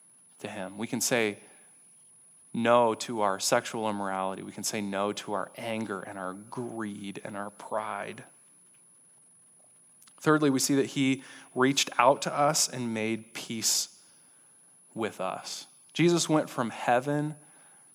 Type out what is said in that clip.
to him. We can say no to our sexual immorality. We can say no to our anger and our greed and our pride. Thirdly, we see that he reached out to us and made peace with us. Jesus went from heaven